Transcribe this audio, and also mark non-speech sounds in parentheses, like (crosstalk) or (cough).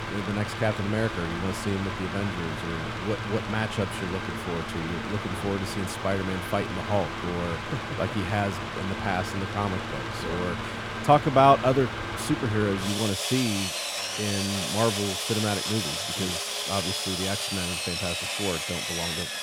in the next Captain America. or Do you want to see him with the Avengers or what what matchups you're looking forward to? You looking yeah. forward to seeing Spider-Man fight in the Hulk or (laughs) like he has in the past in the comic books yeah. or talk about other superheroes you want to see in Marvel cinematic movies because mm. obviously the X-Men and the Fantastic Four don't belong to